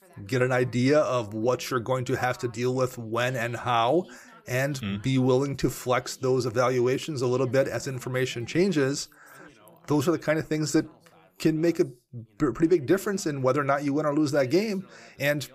get an idea of what you're going to have to deal with when and how and mm-hmm. be willing to flex those evaluations a little bit as information changes. Those are the kind of things that can make a b- pretty big difference in whether or not you win or lose that game. And